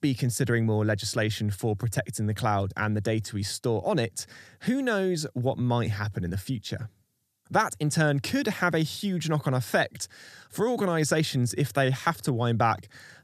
be considering more legislation for protecting the cloud and the data we store on it, who knows what might happen in the future? That in turn could have a huge knock on effect for organizations if they have to wind back